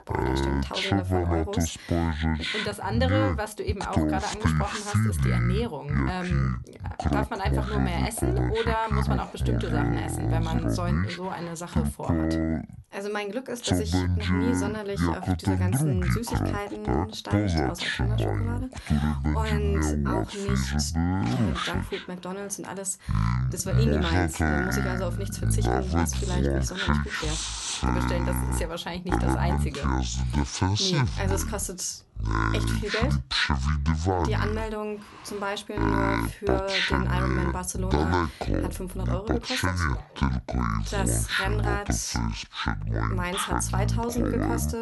trzeba na to spojrzeć nie kto w tej chwili, jaki krok może wykonać, jaki ruch może zrobić, tylko... Co będzie jako ten drugi krok tak? po zatrzymaniu, który będzie miał łatwiej, żeby ruszyć? Można to nawet włączyć w element jazdy defensywnej, czyli przewidywanie, patrzenie daleko, nie patrzenie tylko i wyłącznie na to, co jest przed moim przednim kołem,